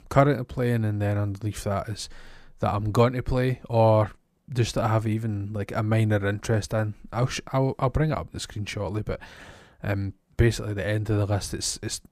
currently playing and then underneath that is that I'm going to play or just that I have even like a minor interest in, I'll, sh- I'll, I'll bring it up the screen shortly but um. Basically, the end of the list. It's it's